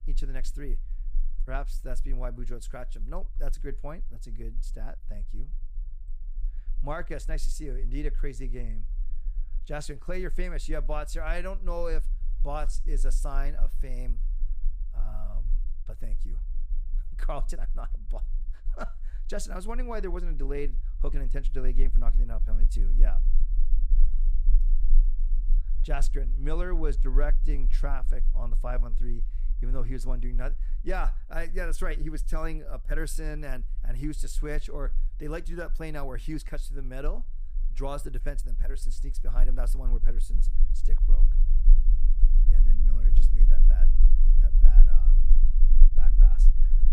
each of the next three. Perhaps that's been why Boudreaux had scratched him. Nope, that's a good point. That's a good stat. Thank you. Marcus, nice to see you. Indeed a crazy game. Jasmine, Clay, you're famous. You have bots here. I don't know if bots is a sign of fame, um, but thank you. Carlton, I'm not a bot. Justin, I was wondering why there wasn't a delayed hook and intentional delay game for knocking the out of penalty too. Yeah, Jaskin Miller was directing traffic on the five-on-three, even though he was the one doing nothing. Yeah, I, yeah, that's right. He was telling uh, Pedersen and and Hughes to switch. Or they like to do that play now where Hughes cuts to the middle, draws the defense, and then Pedersen sneaks behind him. That's the one where Pedersen's stick broke. Yeah, and then Miller just made that bad that bad uh, back pass.